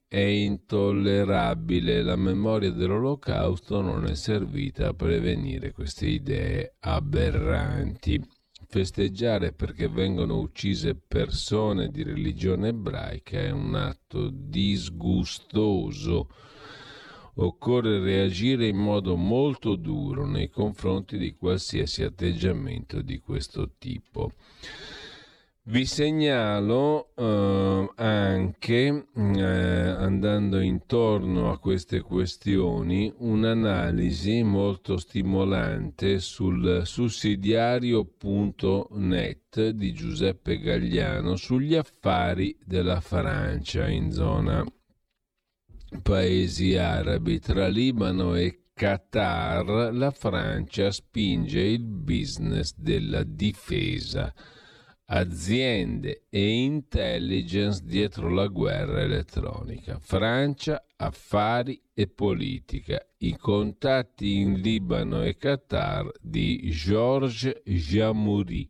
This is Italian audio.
È intollerabile. La memoria dell'olocausto non è servita a prevenire queste idee aberranti. Festeggiare perché vengono uccise persone di religione ebraica è un atto disgustoso. Occorre reagire in modo molto duro nei confronti di qualsiasi atteggiamento di questo tipo. Vi segnalo eh, anche, eh, andando intorno a queste questioni, un'analisi molto stimolante sul sussidiario.net di Giuseppe Gagliano sugli affari della Francia in zona Paesi Arabi. Tra Libano e Qatar, la Francia spinge il business della difesa, aziende e intelligence dietro la guerra elettronica. Francia, affari e politica. I contatti in Libano e Qatar di Georges Jamoury.